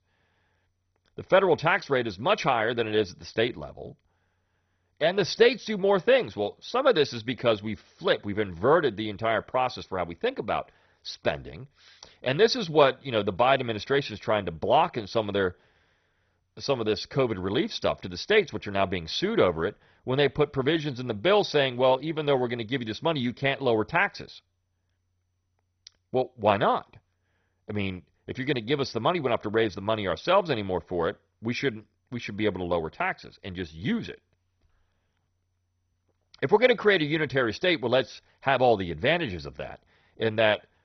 the federal tax rate is much higher than it is at the state level. and the states do more things well some of this is because we've flipped we've inverted the entire process for how we think about spending and this is what you know the biden administration is trying to block in some of their. Some of this COVID relief stuff to the states, which are now being sued over it, when they put provisions in the bill saying, well, even though we're going to give you this money, you can't lower taxes. Well, why not? I mean, if you're going to give us the money, we don't have to raise the money ourselves anymore for it. We shouldn't, we should be able to lower taxes and just use it. If we're going to create a unitary state, well, let's have all the advantages of that, in that